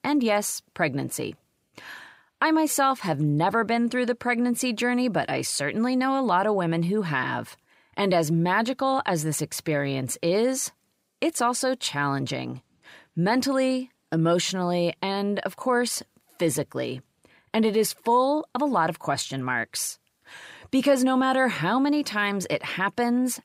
and yes, pregnancy. I myself have never been through the pregnancy journey, but I certainly know a lot of women who have. And as magical as this experience is, it's also challenging mentally, emotionally, and of course, physically. And it is full of a lot of question marks. Because no matter how many times it happens,